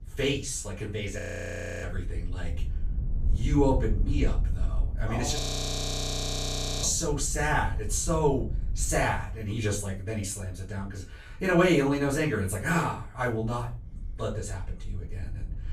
face like conveys everything like you open me up though i Aww. mean it's just so sad it's so sad and he just like then he slams it down because in a way he only knows anger it's like ah i will not let this happen to you again and